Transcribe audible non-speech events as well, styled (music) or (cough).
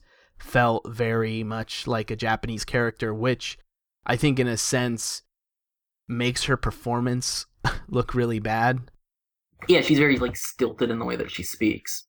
felt very much like a Japanese character, which I think in a sense makes her performance (laughs) look really bad. Yeah, she's very like stilted in the way that she speaks,